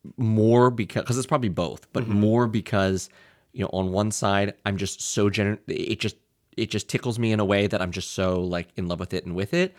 more because cause it's probably both but mm-hmm. more because you know on one side i'm just so generous it just it just tickles me in a way that I'm just so like in love with it and with it.